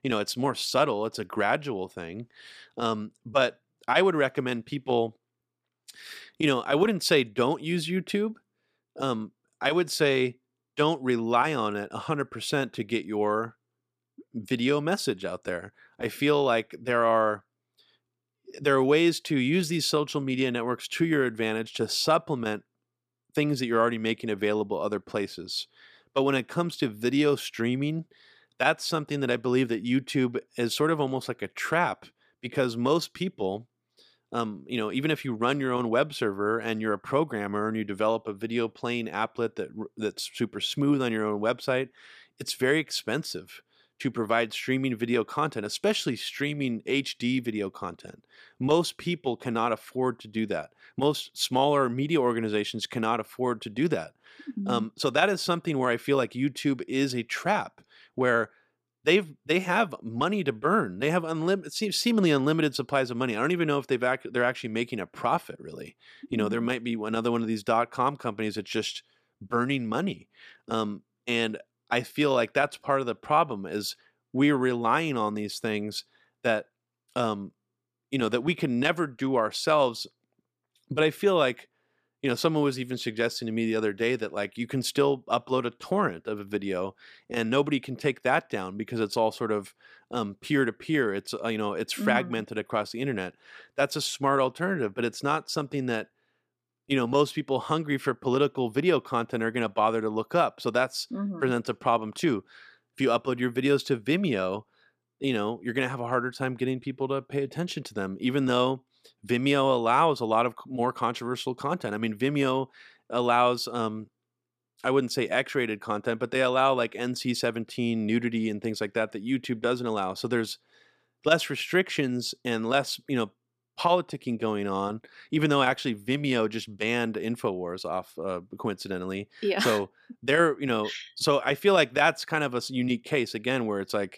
you know it's more subtle. It's a gradual thing. Um, but I would recommend people. You know, I wouldn't say don't use YouTube. Um, I would say don't rely on it hundred percent to get your video message out there. I feel like there are there are ways to use these social media networks to your advantage to supplement things that you're already making available other places but when it comes to video streaming that's something that i believe that youtube is sort of almost like a trap because most people um, you know even if you run your own web server and you're a programmer and you develop a video playing applet that that's super smooth on your own website it's very expensive to provide streaming video content, especially streaming HD video content, most people cannot afford to do that. Most smaller media organizations cannot afford to do that. Mm-hmm. Um, so that is something where I feel like YouTube is a trap, where they've they have money to burn. They have unlim- seemingly unlimited supplies of money. I don't even know if they've act- they're actually making a profit. Really, you know, mm-hmm. there might be another one of these dot com companies that's just burning money, um, and. I feel like that's part of the problem is we're relying on these things that, um, you know, that we can never do ourselves. But I feel like, you know, someone was even suggesting to me the other day that like you can still upload a torrent of a video and nobody can take that down because it's all sort of peer to peer. It's you know it's fragmented mm-hmm. across the internet. That's a smart alternative, but it's not something that you know most people hungry for political video content are going to bother to look up so that's mm-hmm. presents a problem too if you upload your videos to vimeo you know you're going to have a harder time getting people to pay attention to them even though vimeo allows a lot of more controversial content i mean vimeo allows um, i wouldn't say x rated content but they allow like nc17 nudity and things like that that youtube doesn't allow so there's less restrictions and less you know Politicking going on, even though actually Vimeo just banned Infowars off. Uh, coincidentally, yeah. So they're you know. So I feel like that's kind of a unique case again, where it's like,